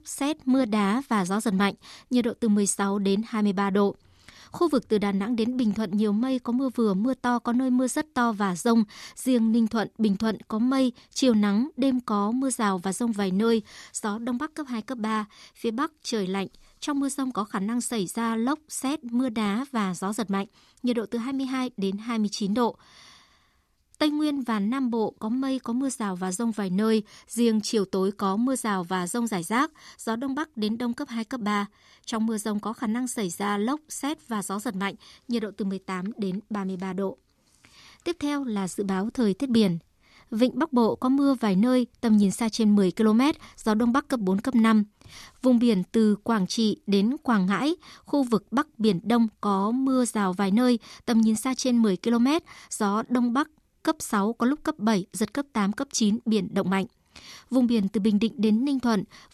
xét, mưa đá và gió giật mạnh, nhiệt độ từ 16 đến 23 độ. Khu vực từ Đà Nẵng đến Bình Thuận nhiều mây có mưa vừa, mưa to có nơi mưa rất to và rông. Riêng Ninh Thuận, Bình Thuận có mây, chiều nắng, đêm có mưa rào và rông vài nơi. Gió đông bắc cấp 2 cấp 3, phía bắc trời lạnh. Trong mưa rông có khả năng xảy ra lốc sét, mưa đá và gió giật mạnh. Nhiệt độ từ 22 đến 29 độ. Tây Nguyên và Nam Bộ có mây, có mưa rào và rông vài nơi, riêng chiều tối có mưa rào và rông rải rác, gió Đông Bắc đến Đông cấp 2, cấp 3. Trong mưa rông có khả năng xảy ra lốc, xét và gió giật mạnh, nhiệt độ từ 18 đến 33 độ. Tiếp theo là dự báo thời tiết biển. Vịnh Bắc Bộ có mưa vài nơi, tầm nhìn xa trên 10 km, gió Đông Bắc cấp 4, cấp 5. Vùng biển từ Quảng Trị đến Quảng Ngãi, khu vực Bắc Biển Đông có mưa rào vài nơi, tầm nhìn xa trên 10 km, gió Đông Bắc cấp 6 có lúc cấp 7, giật cấp 8, cấp 9, biển động mạnh. Vùng biển từ Bình Định đến Ninh Thuận,